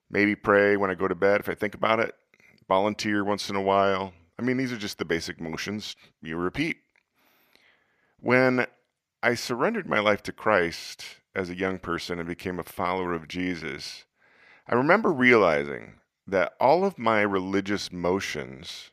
Maybe pray when I go to bed if I think about it, volunteer once in a while. I mean, these are just the basic motions you repeat. When I surrendered my life to Christ, as a young person and became a follower of Jesus, I remember realizing that all of my religious motions,